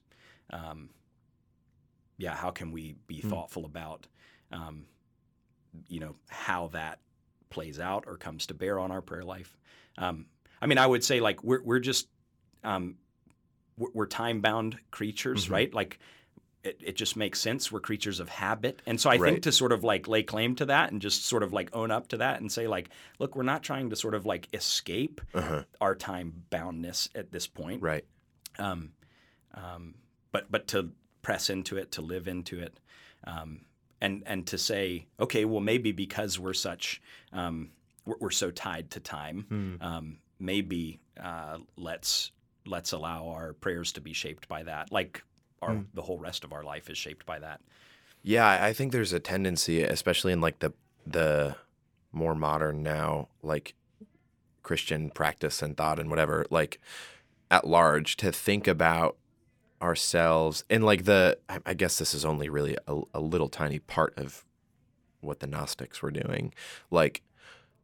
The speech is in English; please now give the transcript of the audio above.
Um, yeah, how can we be thoughtful mm. about um you know, how that plays out or comes to bear on our prayer life. Um, I mean, I would say like, we're, we're just, um, we're time bound creatures, mm-hmm. right? Like it, it just makes sense. We're creatures of habit. And so I right. think to sort of like lay claim to that and just sort of like own up to that and say like, look, we're not trying to sort of like escape uh-huh. our time boundness at this point. Right. Um, um, but, but to press into it, to live into it, um, and, and to say, okay, well, maybe because we're such um, we're, we're so tied to time mm. um, maybe uh, let's let's allow our prayers to be shaped by that like our mm. the whole rest of our life is shaped by that yeah, I think there's a tendency especially in like the the more modern now like Christian practice and thought and whatever like at large to think about, ourselves and like the i guess this is only really a, a little tiny part of what the gnostics were doing like